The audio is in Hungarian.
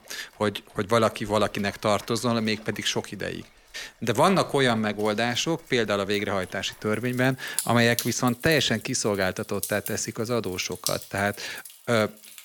hogy, hogy valaki valakinek tartozzon, még pedig sok ideig. De vannak olyan megoldások, például a végrehajtási törvényben, amelyek viszont teljesen kiszolgáltatottá teszik az adósokat. Tehát ö,